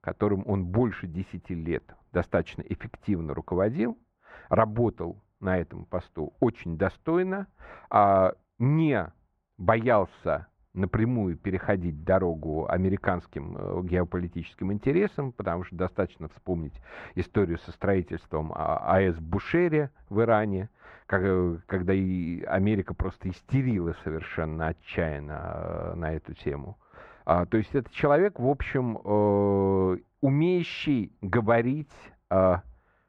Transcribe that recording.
которым он больше 10 лет достаточно эффективно руководил, работал на этом посту очень достойно, а не боялся напрямую переходить дорогу американским геополитическим интересам, потому что достаточно вспомнить историю со строительством АС в Бушере в Иране, когда и Америка просто истерила совершенно отчаянно на эту тему. А, то есть это человек, в общем, э, умеющий говорить э,